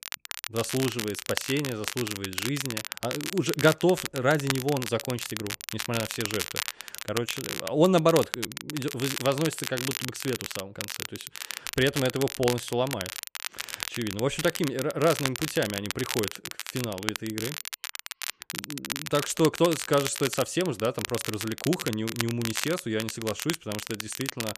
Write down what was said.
заслуживает спасения, заслуживает жизни. А уже готов ради него он закончить игру, несмотря на все жертвы. Короче, он наоборот возносится как будто бы к свету в самом конце. То есть при этом это его полностью ломает. Очевидно. В общем, такими разными путями они приходят к финалу этой игры. Так что, кто скажет, что это совсем уж, да, там просто развлекуха, не уму, не сердцу, я не соглашусь, потому что, это действительно,